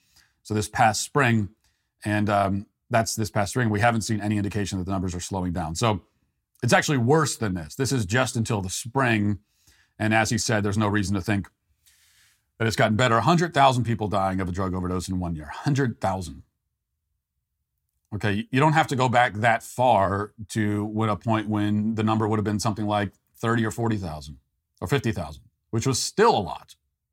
So this past spring and um that's this past spring we haven't seen any indication that the numbers are slowing down. So it's actually worse than this. This is just until the spring and as he said there's no reason to think but it's gotten better. 100,000 people dying of a drug overdose in one year. 100,000. Okay, you don't have to go back that far to a point when the number would have been something like 30 or 40,000 or 50,000, which was still a lot.